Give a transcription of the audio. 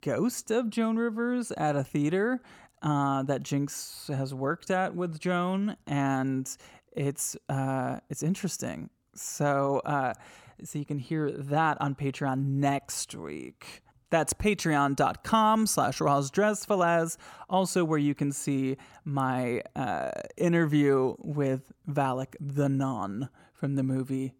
ghost of Joan Rivers at a theater uh, that Jinx has worked at with Joan. And it's, uh, it's interesting. So uh, so you can hear that on Patreon next week. That's patreon.com slash Also where you can see my uh, interview with Valak the Nun from the movie